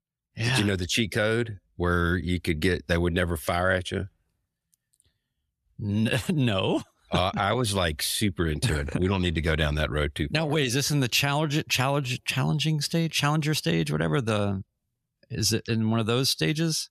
Yeah. did you know the cheat code where you could get they would never fire at you no uh, i was like super into it we don't need to go down that road too now fast. wait is this in the challenge challenge, challenging stage challenger stage whatever the is it in one of those stages